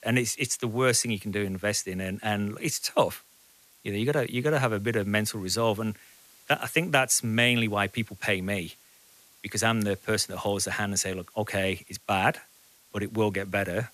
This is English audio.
and it's it's the worst thing you can do invest in and and it's tough. You know, you gotta you gotta have a bit of mental resolve, and that, I think that's mainly why people pay me because I'm the person that holds the hand and say, look, okay, it's bad, but it will get better.